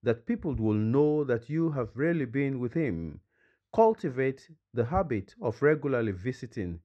that people will know that you have really been with Him. Cultivate the habit of regularly visiting